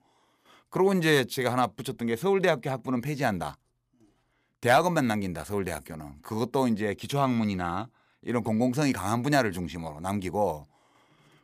그리고 이제 제가 하나 붙였던 게 서울대학교 학부는 폐지한다. 대학원만 남긴다. 서울대학교는 그것도 이제 기초 학문이나 이런 공공성이 강한 분야를 중심으로 남기고.